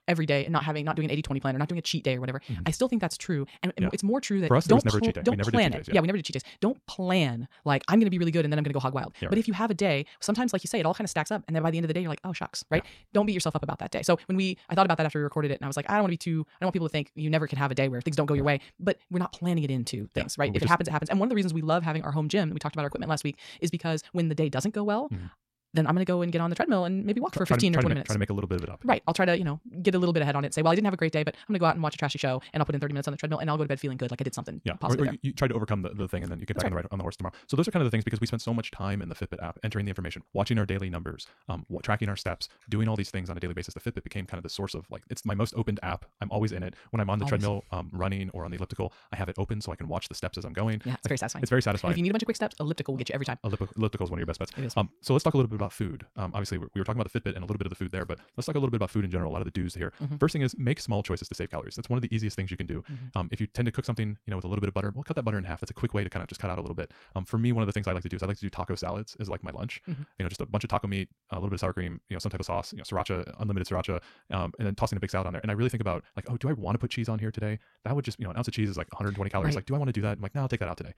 every day and not having, not doing an 80-20 plan or not doing a cheat day or whatever, mm. I still think that's true, and yeah. it's more true that for us don't there was pl- never a cheat day. Don't we never plan did cheat it. days. Yeah. yeah, we never did cheat days. Don't plan like I'm going to be really good and then I'm going to go hog wild. Yeah, right. But if you have a day, sometimes like you say, it all kind of stacks up, and then by the end of the day, you're like, oh, shocks, right? Yeah. Don't beat yourself up about that day. So when we I thought about that after we recorded it and I was like, I don't want to be too I don't want people to think you never could have a day where things don't go your yeah. way, but we're not planning it into things, yeah. right? Well, we if just... it happens, it happens. And one of the reasons we love having our home gym, we talked about our equipment last week, is because when the day doesn't go well, mm-hmm. then I'm gonna go and get on the treadmill and maybe walk T- for fifteen to, or twenty to ma- minutes. Try to make a little bit of it up. Right. Yeah. I'll try to, you know. Get a little bit ahead on it. And say, well, I didn't have a great day, but I'm gonna go out and watch a trashy show, and I'll put in 30 minutes on the treadmill, and I'll go to bed feeling good, like I did something. Yeah. Positive. Or, or there. You, you tried to overcome the the thing, and then you get That's back right. on the right on the horse tomorrow. So those are kind of the things because we spent so much time in the Fitbit app, entering the information, watching our daily numbers, um, wh- tracking our steps, doing all these things on a daily basis. The Fitbit became kind of the source of like it's my most opened app. I'm always in it. When I'm on the always. treadmill um, running or on the elliptical, I have it open so I can watch the steps as I'm going. Yeah, it's I, very satisfying. It's very satisfying. And if you need a bunch of quick steps, elliptical will get you every time. Ellip- elliptical is one of your best bets. It is. Um, so let's talk a little bit about food. Um, obviously, we were talking about the Fitbit and a little bit of the food there, but. Let's talk a little bit about food in general, a lot of the do's here. Mm-hmm. First thing is make small choices to save calories. That's one of the easiest things you can do. Mm-hmm. Um, if you tend to cook something, you know, with a little bit of butter, well, cut that butter in half. That's a quick way to kind of just cut out a little bit. Um, for me, one of the things I like to do is I like to do taco salads as like my lunch. Mm-hmm. You know, just a bunch of taco meat, a little bit of sour cream, you know, some type of sauce, you know, sriracha, unlimited sriracha. Um, and then tossing a big salad on there. And I really think about like, oh, do I want to put cheese on here today? That would just, you know, an ounce of cheese is like 120 calories. Right. Like, do I want to do that? I'm like, no, I'll take that out today.